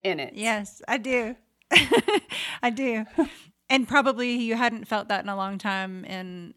in it. Yes, I do. I do. and probably you hadn't felt that in a long time in